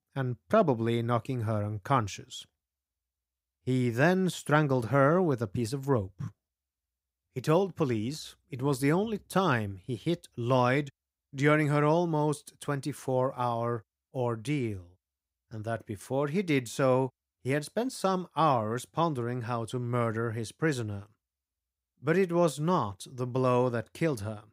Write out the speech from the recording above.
and probably knocking her unconscious. He then strangled her with a piece of rope. He told police it was the only time he hit Lloyd during her almost twenty four hour ordeal, and that before he did so he had spent some hours pondering how to murder his prisoner. But it was not the blow that killed her.